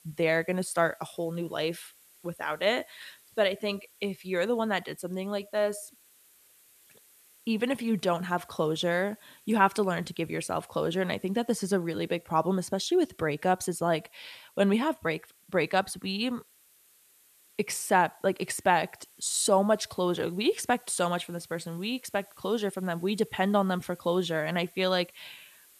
they're going to start a whole new life without it but i think if you're the one that did something like this even if you don't have closure you have to learn to give yourself closure and i think that this is a really big problem especially with breakups is like when we have break breakups we accept like expect so much closure we expect so much from this person we expect closure from them we depend on them for closure and i feel like